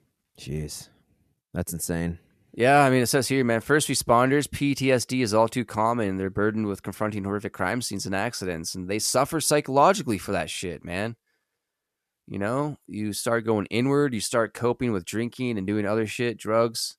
Jeez, that's insane. Yeah, I mean, it says here, man first responders, PTSD is all too common. They're burdened with confronting horrific crime scenes and accidents, and they suffer psychologically for that shit, man. You know, you start going inward, you start coping with drinking and doing other shit, drugs